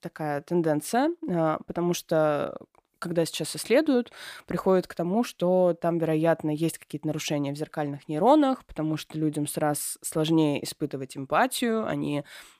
такая тенденция, э, потому что когда сейчас исследуют, приходят к тому, что там, вероятно, есть какие-то нарушения в зеркальных нейронах, потому что людям сразу сложнее испытывать эмпатию, они